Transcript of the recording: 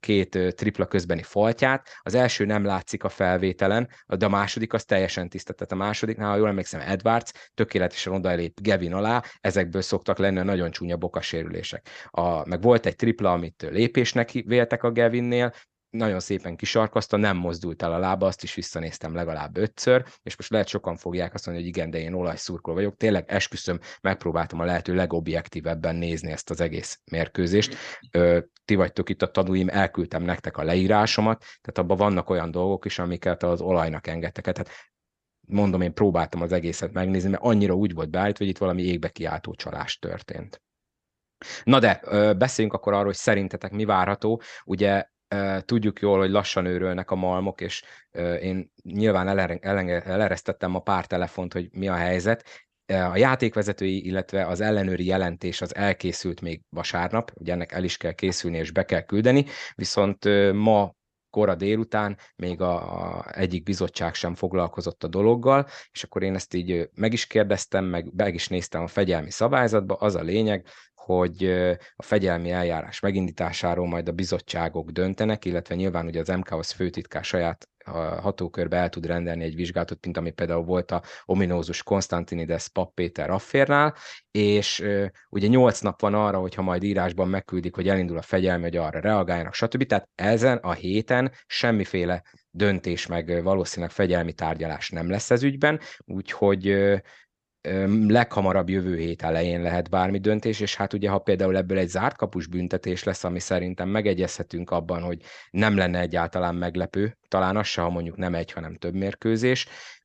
két tripla közbeni faltját, az első nem látszik a felvételen, de a második az teljesen tisztelt. Tehát a második, ha jól emlékszem, Edwards tökéletesen lép Gavin alá, ezekből szoktak lenni a nagyon csúnya bokasérülések. A, meg volt egy tripla, amit lépésnek véltek a Gavinnél, nagyon szépen kisarkazta, nem mozdult el a lába, azt is visszanéztem legalább ötször, és most lehet sokan fogják azt mondani, hogy igen, de én olajszurkol vagyok, tényleg esküszöm, megpróbáltam a lehető legobjektívebben nézni ezt az egész mérkőzést. Mm. ti vagytok itt a tanúim, elküldtem nektek a leírásomat, tehát abban vannak olyan dolgok is, amiket az olajnak engedtek. Hát, mondom, én próbáltam az egészet megnézni, mert annyira úgy volt beállítva, hogy itt valami égbe kiáltó csalás történt. Na de, beszéljünk akkor arról, hogy szerintetek mi várható. Ugye Tudjuk jól, hogy lassan őrölnek a malmok, és én nyilván eleresztettem a pár telefont, hogy mi a helyzet. A játékvezetői, illetve az ellenőri jelentés az elkészült még vasárnap, ennek el is kell készülni és be kell küldeni, viszont ma kora délután még a, a egyik bizottság sem foglalkozott a dologgal, és akkor én ezt így meg is kérdeztem, meg, meg is néztem a fegyelmi szabályzatba, az a lényeg, hogy a fegyelmi eljárás megindításáról majd a bizottságok döntenek, illetve nyilván ugye az MKOS főtitkár saját a hatókörbe el tud rendelni egy vizsgálatot, mint ami például volt a ominózus Konstantinides pappéter afférnál. És ugye nyolc nap van arra, hogyha majd írásban megküldik, hogy elindul a fegyelmi, hogy arra reagáljanak, stb. Tehát ezen a héten semmiféle döntés, meg valószínűleg fegyelmi tárgyalás nem lesz ez ügyben. Úgyhogy leghamarabb jövő hét elején lehet bármi döntés, és hát ugye ha például ebből egy zárt kapus büntetés lesz, ami szerintem megegyezhetünk abban, hogy nem lenne egyáltalán meglepő, talán az se, ha mondjuk nem egy, hanem több mérkőzés,